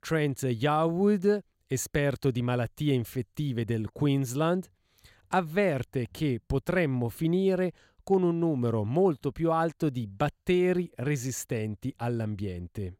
Trent Yawood, esperto di malattie infettive del Queensland, avverte che potremmo finire con un numero molto più alto di batteri resistenti all'ambiente.